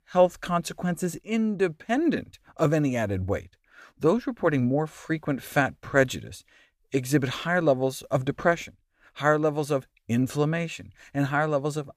health consequences independent of any added weight. Those reporting more frequent fat prejudice exhibit higher levels of depression, higher levels of inflammation, and higher levels of